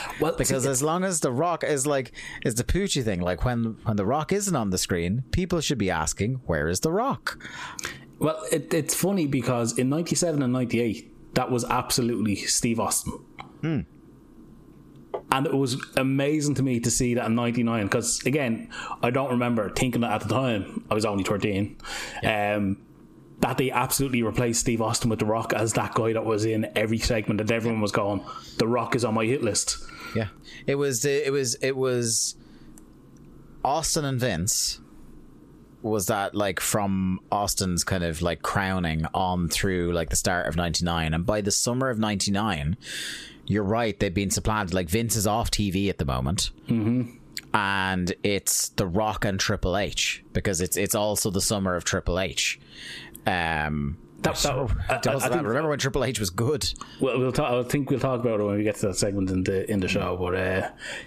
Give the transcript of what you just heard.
well, because so, yeah. as long as the rock is like is the Poochie thing like when when the rock isn't on the screen people should be asking where is the rock well it, it's funny because in 97 and 98 that was absolutely steve austin hmm. and it was amazing to me to see that in 99 because again i don't remember thinking that at the time i was only 13 yeah. um that they absolutely replaced Steve Austin with The Rock as that guy that was in every segment that everyone yeah. was going. The Rock is on my hit list. Yeah, it was the, it was it was Austin and Vince. Was that like from Austin's kind of like crowning on through like the start of '99? And by the summer of '99, you're right; they've been supplanted. Like Vince is off TV at the moment, mm-hmm. and it's The Rock and Triple H because it's it's also the summer of Triple H. Um that, that, that, I, I, I that. Remember when Triple H was good? Well we'll talk I think we'll talk about it when we get to that segment in the in the mm-hmm. show. But uh,